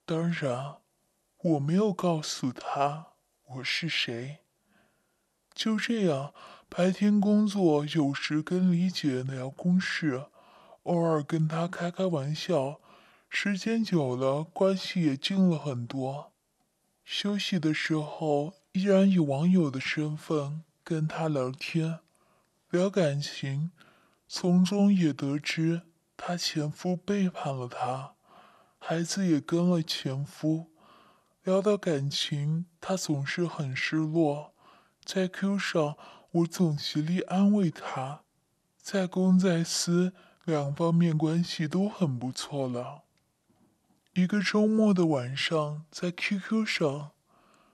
当然，我没有告诉他我是谁。就这样，白天工作，有时跟李姐聊公事，偶尔跟他开开玩笑。时间久了，关系也近了很多。休息的时候，依然以网友的身份跟他聊天，聊感情，从中也得知。她前夫背叛了她，孩子也跟了前夫。聊到感情，她总是很失落。在 Q 上，我总极力安慰她。在公在私两方面关系都很不错了。一个周末的晚上，在 QQ 上